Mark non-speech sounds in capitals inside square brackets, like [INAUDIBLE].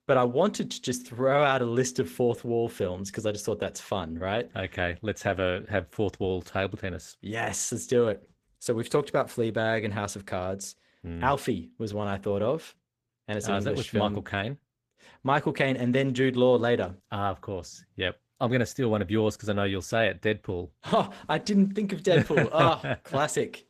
but I wanted to just throw out a list of fourth wall films because I just thought that's fun, right? Okay, let's have a have fourth wall table tennis. Yes, let's do it. So we've talked about Fleabag and House of Cards. Mm. Alfie was one I thought of, and it's with an uh, Michael Caine. Michael Caine, and then Jude Law later. Ah, uh, of course. Yep, I'm gonna steal one of yours because I know you'll say it. Deadpool. Oh, I didn't think of Deadpool. Ah, oh, [LAUGHS] classic.